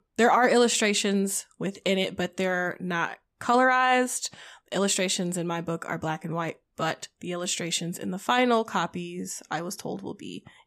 there are illustrations within it, but they're not colorized. Illustrations in my book are black and white, but the illustrations in the final copies I was told will be